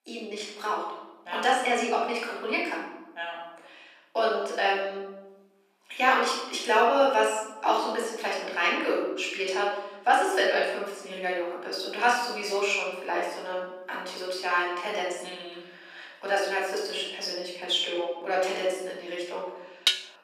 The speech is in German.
ihn nicht braucht. Ja. Und dass er sie auch nicht kontrollieren kann. Ja. Und ähm, ja, und ich, ich glaube, was auch so ein bisschen vielleicht mit reingespielt hat, was ist, wenn du ein 15-jähriger Junge bist und du hast sowieso schon vielleicht so eine antisozialen Tendenzen mhm. oder so narzisstische Persönlichkeitsstörungen oder Tendenzen in die Richtung.